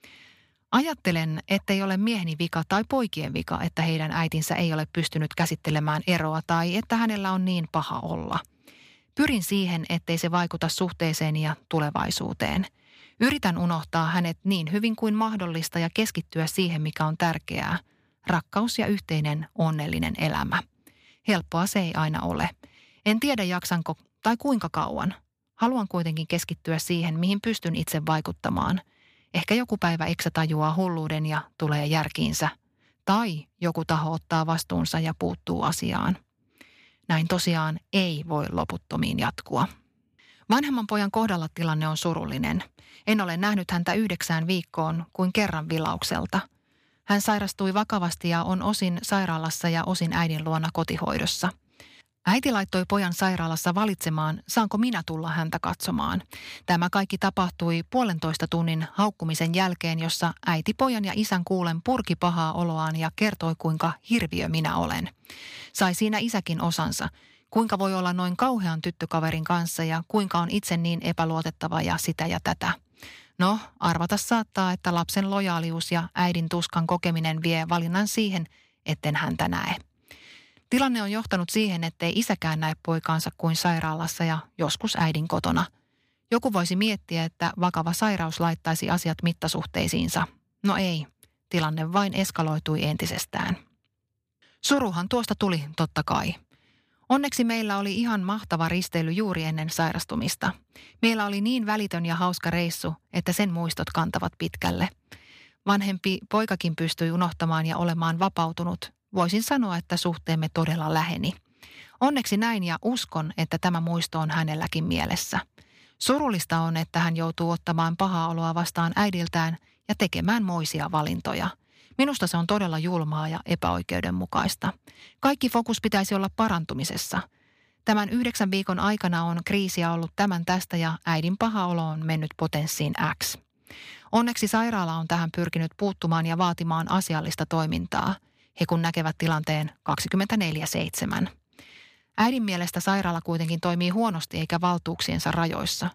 Ajattelen, että ei ole mieheni vika tai poikien vika, että heidän äitinsä ei ole pystynyt käsittelemään eroa tai että hänellä on niin paha olla. Pyrin siihen, ettei se vaikuta suhteeseen ja tulevaisuuteen. Yritän unohtaa hänet niin hyvin kuin mahdollista ja keskittyä siihen, mikä on tärkeää. Rakkaus ja yhteinen onnellinen elämä. Helppoa se ei aina ole. En tiedä jaksanko tai kuinka kauan. Haluan kuitenkin keskittyä siihen, mihin pystyn itse vaikuttamaan. Ehkä joku päivä eksä tajuaa hulluuden ja tulee järkiinsä. Tai joku taho ottaa vastuunsa ja puuttuu asiaan. Näin tosiaan ei voi loputtomiin jatkua. Vanhemman pojan kohdalla tilanne on surullinen. En ole nähnyt häntä yhdeksään viikkoon kuin kerran vilaukselta. Hän sairastui vakavasti ja on osin sairaalassa ja osin äidin luona kotihoidossa. Äiti laittoi pojan sairaalassa valitsemaan, saanko minä tulla häntä katsomaan. Tämä kaikki tapahtui puolentoista tunnin haukkumisen jälkeen, jossa äiti pojan ja isän kuulen purki pahaa oloaan ja kertoi, kuinka hirviö minä olen. Sai siinä isäkin osansa. Kuinka voi olla noin kauhean tyttökaverin kanssa ja kuinka on itse niin epäluotettava ja sitä ja tätä? No, arvata saattaa, että lapsen lojaalius ja äidin tuskan kokeminen vie valinnan siihen, etten häntä näe. Tilanne on johtanut siihen, ettei isäkään näe poikaansa kuin sairaalassa ja joskus äidin kotona. Joku voisi miettiä, että vakava sairaus laittaisi asiat mittasuhteisiinsa. No ei, tilanne vain eskaloitui entisestään. Suruhan tuosta tuli, totta kai. Onneksi meillä oli ihan mahtava risteily juuri ennen sairastumista. Meillä oli niin välitön ja hauska reissu, että sen muistot kantavat pitkälle. Vanhempi poikakin pystyi unohtamaan ja olemaan vapautunut. Voisin sanoa, että suhteemme todella läheni. Onneksi näin ja uskon, että tämä muisto on hänelläkin mielessä. Surullista on, että hän joutuu ottamaan pahaa oloa vastaan äidiltään ja tekemään moisia valintoja. Minusta se on todella julmaa ja epäoikeudenmukaista. Kaikki fokus pitäisi olla parantumisessa. Tämän yhdeksän viikon aikana on kriisiä ollut tämän tästä ja äidin paha olo on mennyt potenssiin X. Onneksi sairaala on tähän pyrkinyt puuttumaan ja vaatimaan asiallista toimintaa. He kun näkevät tilanteen 24-7. Äidin mielestä sairaala kuitenkin toimii huonosti eikä valtuuksiensa rajoissa.